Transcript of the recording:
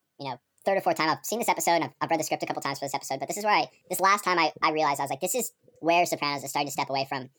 you know, third or fourth time I've seen this episode and I've I've read the script a couple times for this episode, but this is where I this last time I I realized I was like this is where Sopranos is starting to step away from